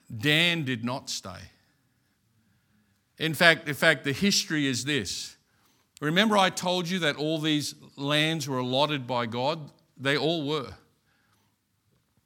Dan did not stay. In fact, in fact the history is this. Remember I told you that all these lands were allotted by God, they all were.